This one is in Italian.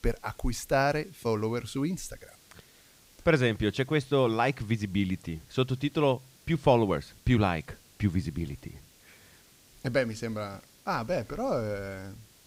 per acquistare follower su Instagram. Per esempio c'è questo like visibility, sottotitolo più followers, più like, più visibility. E beh mi sembra, ah beh però è...